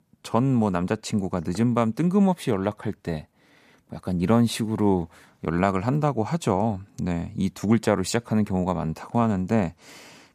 전뭐 남자친구가 늦은 밤 뜬금없이 연락할 때, 약간 이런 식으로 연락을 한다고 하죠. 네. 이두 글자로 시작하는 경우가 많다고 하는데,